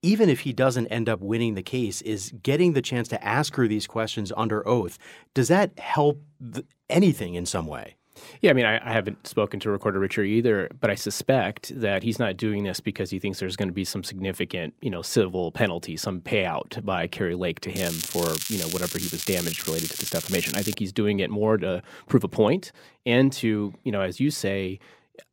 even if he doesn't end up winning the case, is getting the chance to ask her these questions under oath? Does that help th- anything in some way? Yeah, I mean, I, I haven't spoken to Recorder Richard either, but I suspect that he's not doing this because he thinks there's going to be some significant, you know, civil penalty, some payout by Carrie Lake to him for you know whatever he was damaged related to this defamation. I think he's doing it more to prove a point and to you know, as you say